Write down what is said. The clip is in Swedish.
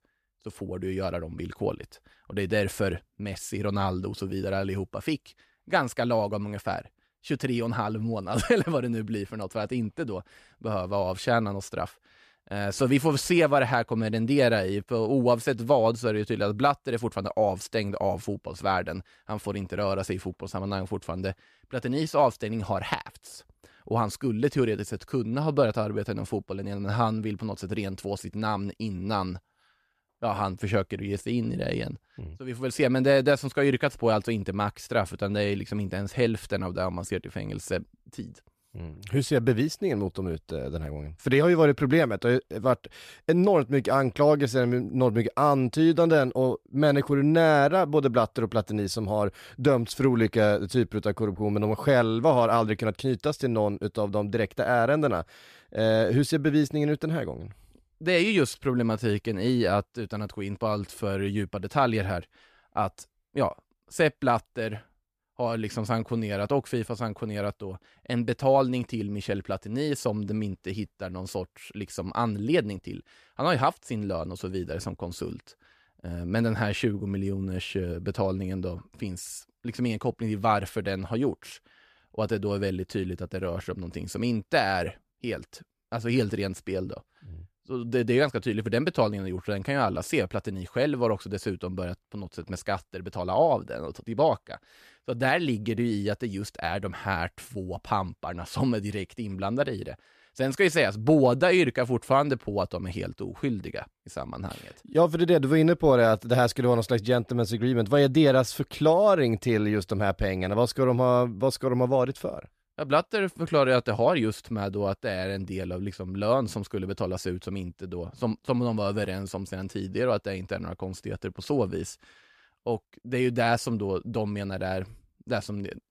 så får du göra dem villkåligt. Och Det är därför Messi, Ronaldo och så vidare allihopa fick ganska lagom ungefär 23,5 månader eller vad det nu blir för något för att inte då behöva avtjäna något straff. Så vi får se vad det här kommer att rendera i. Oavsett vad så är det ju tydligt att Blatter är fortfarande avstängd av fotbollsvärlden. Han får inte röra sig i fotbollssammanhang fortfarande. Blatternys avstängning har hävts. Och han skulle teoretiskt sett kunna ha börjat arbeta inom fotbollen igen, men han vill på något sätt rentvå sitt namn innan ja, han försöker ge sig in i det igen. Mm. Så vi får väl se. Men det, det som ska yrkats på är alltså inte maxstraff, utan det är liksom inte ens hälften av det man ser till fängelsetid. Mm. Hur ser bevisningen mot dem ut eh, den här gången? För det har ju varit problemet, det har ju varit enormt mycket anklagelser, enormt mycket antydanden och människor är nära både Blatter och Platini som har dömts för olika typer av korruption, men de själva har aldrig kunnat knytas till någon utav de direkta ärendena. Eh, hur ser bevisningen ut den här gången? Det är ju just problematiken i att, utan att gå in på allt för djupa detaljer här, att ja, sett Blatter, har liksom sanktionerat, och Fifa sanktionerat då, en betalning till Michel Platini som de inte hittar någon sorts liksom anledning till. Han har ju haft sin lön och så vidare som konsult. Men den här 20 miljoners betalningen då finns liksom ingen koppling till varför den har gjorts. Och att det då är väldigt tydligt att det rör sig om någonting som inte är helt, alltså helt rent spel då. Mm. Det, det är ganska tydligt, för den betalningen har gjorts och den kan ju alla se. Platini själv har också dessutom börjat på något sätt med skatter betala av den och ta tillbaka. Så där ligger det ju i att det just är de här två pamparna som är direkt inblandade i det. Sen ska ju sägas, båda yrkar fortfarande på att de är helt oskyldiga i sammanhanget. Ja, för det är det, du var inne på är att det här skulle vara någon slags gentleman's agreement. Vad är deras förklaring till just de här pengarna? Vad ska de ha, vad ska de ha varit för? Blatter förklarar ju att det har just med då att det är en del av liksom lön som skulle betalas ut som, inte då, som, som de var överens om sedan tidigare och att det inte är några konstigheter på så vis. Och det är ju det som då de menar är det som